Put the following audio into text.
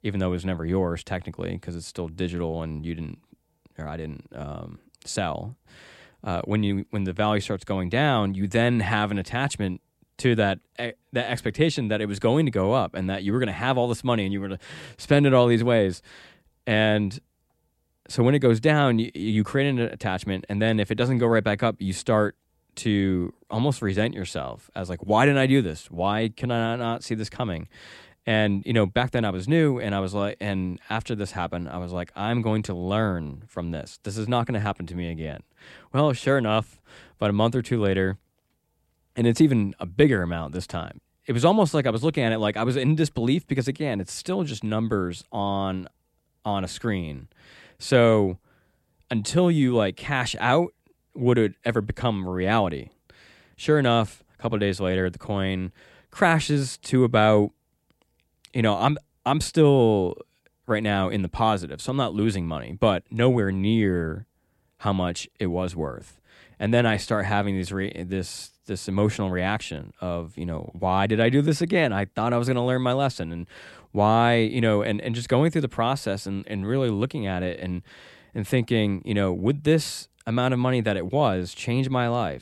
even though it was never yours technically, because it's still digital and you didn't, or I didn't um, sell, uh, when you when the value starts going down, you then have an attachment to that uh, that expectation that it was going to go up and that you were going to have all this money and you were going to spend it all these ways, and so when it goes down, you you create an attachment, and then if it doesn't go right back up, you start. To almost resent yourself as like, why didn't I do this? Why can I not see this coming? And you know, back then I was new and I was like and after this happened, I was like, I'm going to learn from this. This is not going to happen to me again. Well, sure enough, about a month or two later, and it's even a bigger amount this time. It was almost like I was looking at it like I was in disbelief because again, it's still just numbers on on a screen. So until you like cash out. Would it ever become a reality? Sure enough, a couple of days later, the coin crashes to about. You know, I'm I'm still, right now in the positive, so I'm not losing money, but nowhere near, how much it was worth. And then I start having these re- this this emotional reaction of you know why did I do this again? I thought I was going to learn my lesson, and why you know, and and just going through the process and and really looking at it and and thinking you know would this. Amount of money that it was changed my